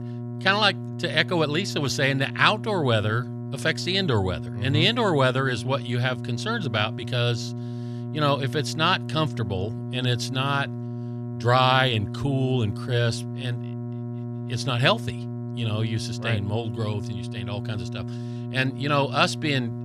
kind of like to echo what Lisa was saying, the outdoor weather. Affects the indoor weather, mm-hmm. and the indoor weather is what you have concerns about because, you know, if it's not comfortable and it's not dry and cool and crisp and it's not healthy, you know, you sustain right. mold growth and you sustain all kinds of stuff, and you know, us being